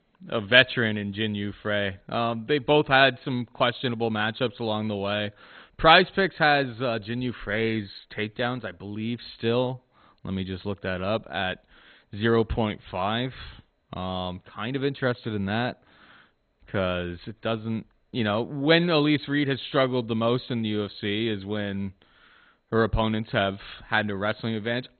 a veteran in Jin Yu Frey. Um, they both had some questionable matchups along the way. Prize picks has uh, Jin Yu Frey's takedowns, I believe, still. Let me just look that up at 0.5. Um, kind of interested in that because it doesn't. You know when Elise Reed has struggled the most in the UFC is when her opponents have had a wrestling advantage.